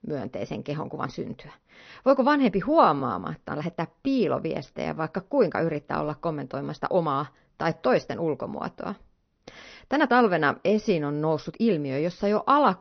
myönteisen kehonkuvan syntyä? Voiko vanhempi huomaamattaan lähettää piiloviestejä, vaikka kuinka yrittää olla kommentoimasta omaa tai toisten ulkomuotoa? Tänä talvena esiin on noussut ilmiö, jossa jo